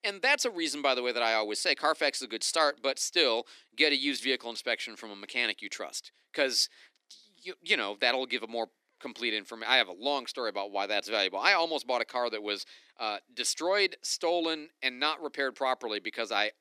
and that's a reason by the way that I always say Carfax is a good start but still get a used vehicle inspection from a mechanic you trust because you you know that'll give a more complete information I have a long story about why that's valuable I almost bought a car that was uh, destroyed, stolen, and not repaired properly because I